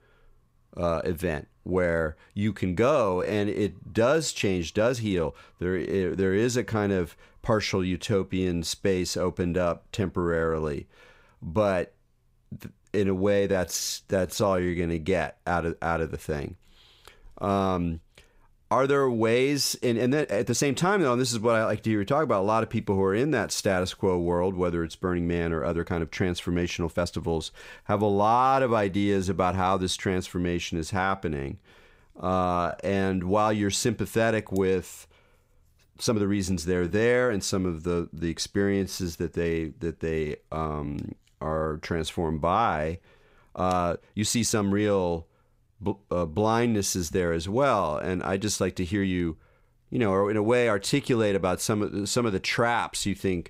event where you can go and it does change does heal there it, there is a kind of Partial utopian space opened up temporarily, but th- in a way that's that's all you're going to get out of, out of the thing. Um, are there ways? And, and then at the same time, though, and this is what I like to hear you talk about. A lot of people who are in that status quo world, whether it's Burning Man or other kind of transformational festivals, have a lot of ideas about how this transformation is happening. Uh, and while you're sympathetic with some of the reasons they're there, and some of the the experiences that they that they um, are transformed by, uh, you see some real b- uh, blindnesses there as well. And I'd just like to hear you, you know, or in a way articulate about some of the, some of the traps you think